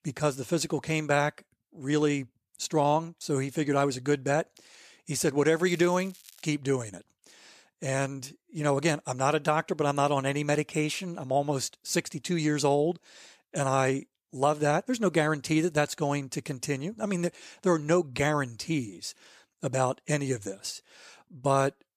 because the physical came back really strong. So he figured I was a good bet. He said, Whatever you're doing, keep doing it. And, you know, again, I'm not a doctor, but I'm not on any medication. I'm almost 62 years old and I love that. There's no guarantee that that's going to continue. I mean, there, there are no guarantees about any of this, but.